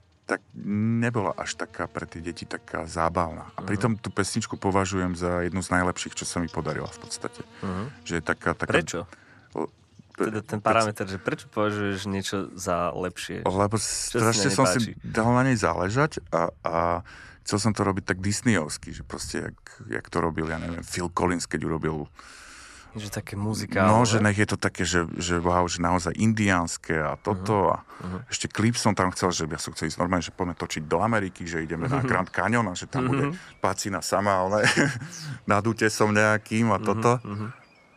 tak nebola až taká pre tie deti taká zábavná. Uh-huh. A pritom tú pesničku považujem za jednu z najlepších, čo sa mi podarila v podstate. Uh-huh. Že je taká, taká... Prečo? Teda ten parameter, že prečo považuješ niečo za lepšie? Že? Lebo teda strašne som si dal na nej záležať a, a chcel som to robiť tak disneyovsky, že proste, jak, jak to robil, ja neviem, Phil Collins, keď urobil... Že také muzikálové? No, ale? že nech je to také, že, že, wow, že naozaj indiánske a toto. Uh-huh. a uh-huh. Ešte klip som tam chcel, že by ja som chcel ísť normálne, že poďme točiť do Ameriky, že ideme uh-huh. na Grand Canyon a že tam uh-huh. bude pacina sama, ale na dute som nejakým a toto. Uh-huh. Uh-huh.